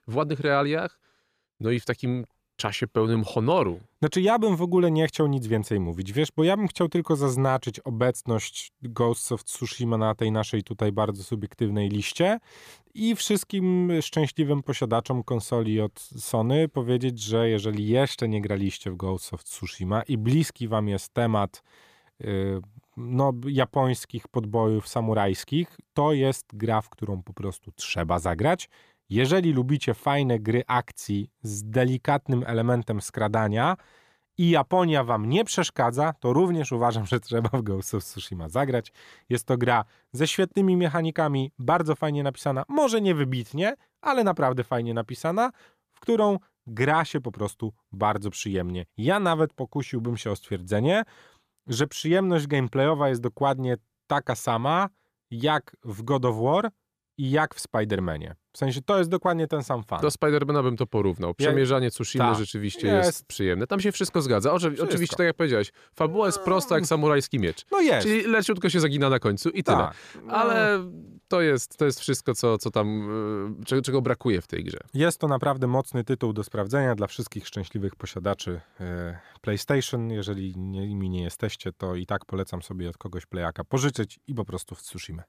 w ładnych realiach. No i w takim czasie pełnym honoru. Znaczy ja bym w ogóle nie chciał nic więcej mówić, wiesz, bo ja bym chciał tylko zaznaczyć obecność Ghost of Tsushima na tej naszej tutaj bardzo subiektywnej liście i wszystkim szczęśliwym posiadaczom konsoli od Sony powiedzieć, że jeżeli jeszcze nie graliście w Ghost of Tsushima i bliski wam jest temat yy, no, japońskich podbojów samurajskich, to jest gra, w którą po prostu trzeba zagrać jeżeli lubicie fajne gry akcji z delikatnym elementem skradania i Japonia Wam nie przeszkadza, to również uważam, że trzeba w Ghost of Tsushima zagrać. Jest to gra ze świetnymi mechanikami, bardzo fajnie napisana, może niewybitnie, ale naprawdę fajnie napisana, w którą gra się po prostu bardzo przyjemnie. Ja nawet pokusiłbym się o stwierdzenie, że przyjemność gameplayowa jest dokładnie taka sama jak w God of War i jak w Spider-Manie. W sensie to jest dokładnie ten sam fan. Do spider bym to porównał. Przemierzanie ja... Tsushima Ta. rzeczywiście jest. jest przyjemne. Tam się wszystko zgadza. Oczy- wszystko. Oczywiście, tak jak powiedziałeś, fabuła jest yy... prosta jak samurajski miecz. No jest. Czyli leciutko się zagina na końcu i Ta. tyle. Ale to jest, to jest wszystko, co, co tam yy, czego, czego brakuje w tej grze. Jest to naprawdę mocny tytuł do sprawdzenia dla wszystkich szczęśliwych posiadaczy yy, PlayStation. Jeżeli nimi nie jesteście, to i tak polecam sobie od kogoś Playaka pożyczyć i po prostu w Tsushima